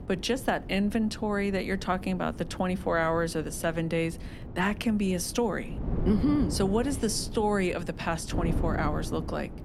but just that inventory that you're talking about the 24 hours or the seven days that can be a story. Mm-hmm. So what does the story of the past 24 hours look like?